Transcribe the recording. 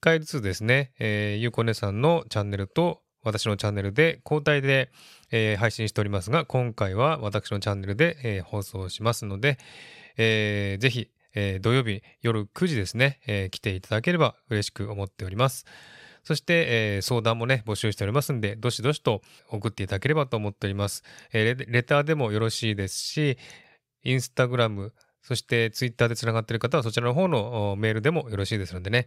回ずつですね、えー、ゆうこねさんのチャンネルと私のチャンネルで交代で、えー、配信しておりますが、今回は私のチャンネルで、えー、放送しますので、えー、ぜひ、えー、土曜日夜9時ですね、えー、来ていただければ嬉しく思っております。そして、えー、相談もね、募集しておりますので、どしどしと送っていただければと思っております。えー、レターでもよろしいですし、インスタグラム、そしてツイッターでつながっている方はそちらの方のメールでもよろしいですのでね